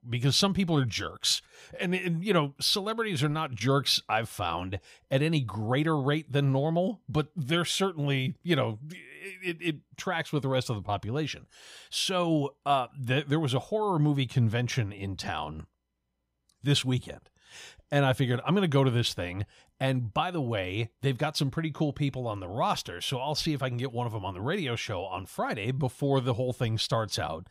because some people are jerks. And, and, you know, celebrities are not jerks, I've found, at any greater rate than normal, but they're certainly, you know, it, it, it tracks with the rest of the population. So, uh, the, there was a horror movie convention in town this weekend and i figured i'm going to go to this thing and by the way they've got some pretty cool people on the roster so i'll see if i can get one of them on the radio show on friday before the whole thing starts out